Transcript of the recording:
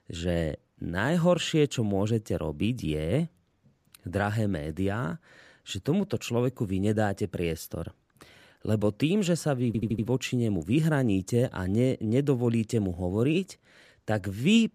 že... Najhoršie, čo môžete robiť, je, drahé médiá, že tomuto človeku vy nedáte priestor. Lebo tým, že sa vy voči nemu vyhraníte a ne, nedovolíte mu hovoriť, tak vy